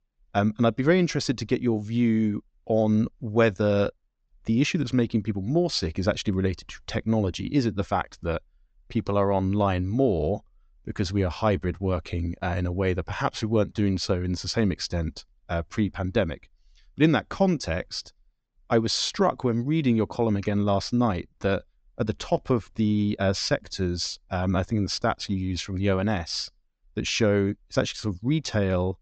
Um, and I'd be very interested to get your view on whether the issue that's making people more sick is actually related to technology. Is it the fact that people are online more because we are hybrid working uh, in a way that perhaps we weren't doing so in the same extent uh, pre pandemic? But in that context, I was struck when reading your column again last night that. At the top of the uh, sectors, um, I think in the stats you use from the ONS that show it's actually sort of retail